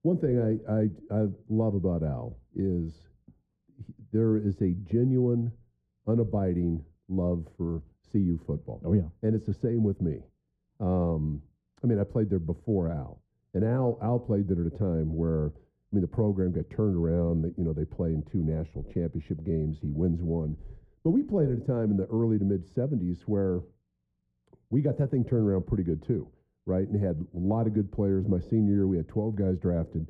One thing I I, I love about Al is he, there is a genuine, unabiding love for CU football. Oh yeah. And it's the same with me. Um, I mean, I played there before Al. And Al Al played there at a time where, I mean, the program got turned around that, you know, they play in two national championship games. He wins one. But we played at a time in the early to mid seventies where we got that thing turned around pretty good too, right? And had a lot of good players. My senior year, we had 12 guys drafted.